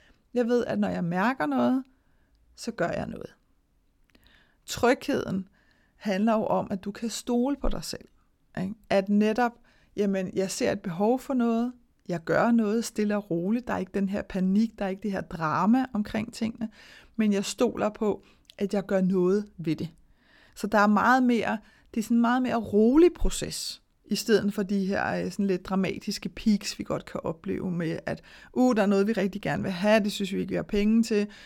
Jeg ved, at når jeg mærker noget, så gør jeg noget. Trygheden handler jo om, at du kan stole på dig selv. Ikke? At netop, jamen, jeg ser et behov for noget. Jeg gør noget stille og roligt, der er ikke den her panik, der er ikke det her drama omkring tingene, men jeg stoler på, at jeg gør noget ved det. Så der er meget mere, det er sådan en meget mere rolig proces, i stedet for de her sådan lidt dramatiske peaks, vi godt kan opleve, med at, uh, der er noget, vi rigtig gerne vil have, det synes vi ikke, vi har penge til,